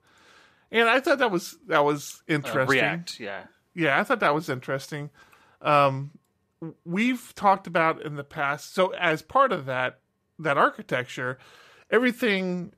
And I thought that was that was interesting. Uh, React, yeah. Yeah, I thought that was interesting. Um, we've talked about in the past, so as part of that, that architecture, everything